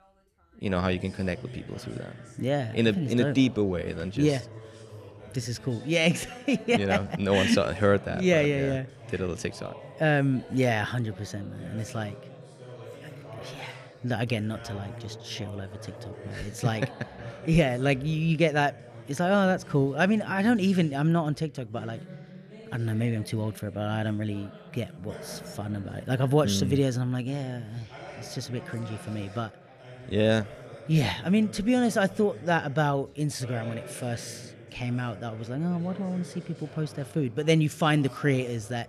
you know how you can connect with people through that, yeah, in a in dope. a deeper way than just yeah. This is cool, yeah, exactly. Yeah. You know, no one heard that. yeah, but, yeah, yeah, yeah. Did a little TikTok. Um, yeah, hundred percent, man. And it's like, uh, yeah, like, again, not to like just shit all over TikTok, but it's like, yeah, like you, you get that. It's like, oh, that's cool. I mean, I don't even. I'm not on TikTok, but like, I don't know. Maybe I'm too old for it, but I don't really get what's fun about it. Like, I've watched mm. the videos, and I'm like, yeah, it's just a bit cringy for me, but. Yeah. Yeah. I mean, to be honest, I thought that about Instagram when it first came out, that I was like, oh, why do I want to see people post their food? But then you find the creators that